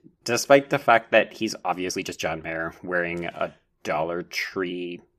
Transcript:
despite the fact that he's obviously just John Mayer wearing a Dollar Tree